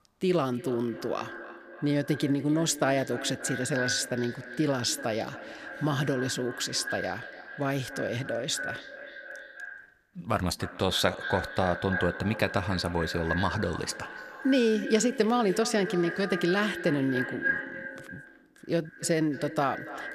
tilantuntua. Niin jotenkin niin nostaa ajatukset siitä sellaisesta niin tilasta ja mahdollisuuksista ja vaihtoehdoista. Varmasti tuossa kohtaa tuntuu, että mikä tahansa voisi olla mahdollista. Niin, ja sitten mä olin tosiaankin niin jotenkin lähtenyt. Niin jo sen